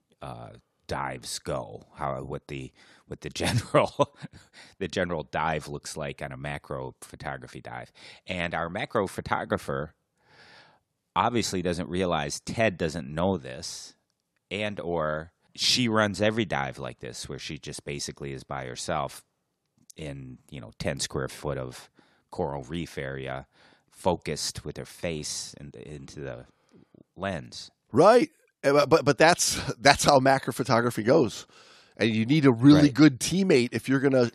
uh, dives go how what the what the general the general dive looks like on a macro photography dive and our macro photographer obviously doesn't realize Ted doesn't know this and or she runs every dive like this where she just basically is by herself in you know ten square foot of coral reef area focused with her face and into the lens. Right, but but that's that's how macro photography goes, and you need a really right. good teammate if you're gonna